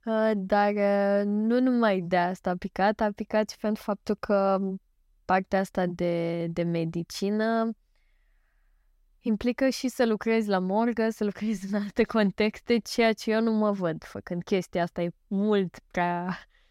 dar nu numai de asta a picat, a picat și pentru faptul că partea asta de, de medicină implică și să lucrezi la morgă, să lucrezi în alte contexte, ceea ce eu nu mă văd făcând chestia asta e mult prea,